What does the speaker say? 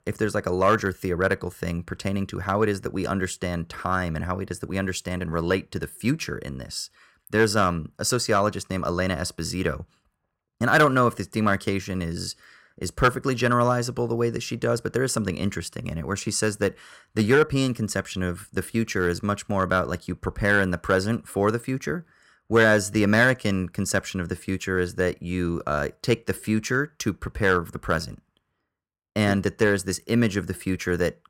if there's like a larger theoretical thing pertaining to how it is that we understand time and how it is that we understand and relate to the future in this. There's um a sociologist named Elena Esposito. And I don't know if this demarcation is is perfectly generalizable the way that she does, but there is something interesting in it where she says that the European conception of the future is much more about like you prepare in the present for the future. Whereas the American conception of the future is that you uh, take the future to prepare of the present, and that there's this image of the future that